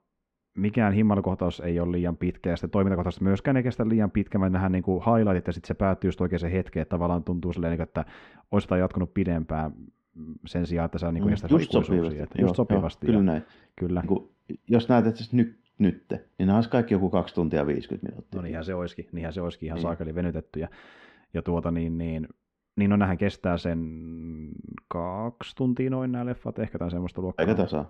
mikään himmailukohtaus ei ole liian pitkä, ja sitten toimintakohtaus myöskään ei kestä liian pitkä, vaan nähdään niinku highlightit, ja sitten se päättyy just oikein se hetke, että tavallaan tuntuu silleen, niin että olisi jotain jatkunut pidempään sen sijaan, että se on niin kuin just, just sopivasti. Et, just sopivasti joo, joo, ja, kyllä näin. kyllä. Niin kuin, jos näet, että siis nyt Nytte. niin nämä olisi kaikki joku 2 tuntia 50 minuuttia. No niinhän se olisikin, niinhän se olisikin ihan saakeli niin. Hmm. venytetty. Ja, ja tuota niin, niin, niin no nähän kestää sen kaksi tuntia noin nämä leffat, ehkä tämä semmoista luokkaa. Aika tasa,